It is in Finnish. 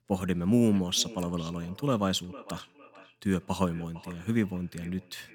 Pohdimme muun muassa palvelualojen tulevaisuutta, työpahoinvointia ja hyvinvointia nyt